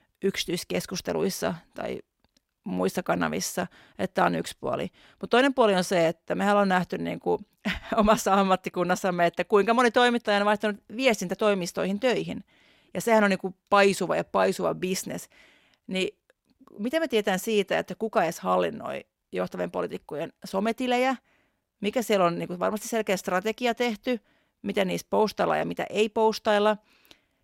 yksityiskeskusteluissa tai muissa kanavissa, että tämä on yksi puoli. Mutta toinen puoli on se, että me ollaan nähty niin kuin omassa ammattikunnassamme, että kuinka moni toimittaja on vaihtanut viestintä toimistoihin töihin. Ja sehän on niin kuin paisuva ja paisuva business. Niin mitä me tiedetään siitä, että kuka edes hallinnoi johtavien poliitikkojen sometilejä? Mikä siellä on niin kuin varmasti selkeä strategia tehty? Mitä niissä postailla ja mitä ei postailla?